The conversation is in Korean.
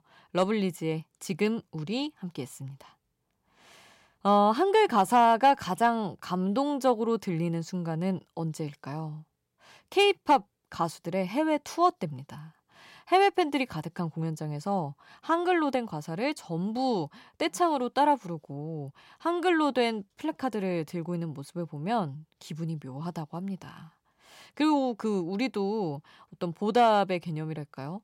러블리즈의 지금 우리 함께했습니다. 어, 한글 가사가 가장 감동적으로 들리는 순간은 언제일까요? K-POP 가수들의 해외 투어 때입니다. 해외 팬들이 가득한 공연장에서 한글로 된 과사를 전부 떼창으로 따라 부르고 한글로 된 플래카드를 들고 있는 모습을 보면 기분이 묘하다고 합니다. 그리고 그 우리도 어떤 보답의 개념이랄까요?